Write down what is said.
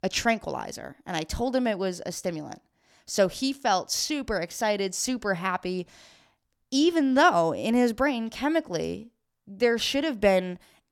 a tranquilizer and I told him it was a stimulant. So he felt super excited, super happy, even though in his brain chemically there should have been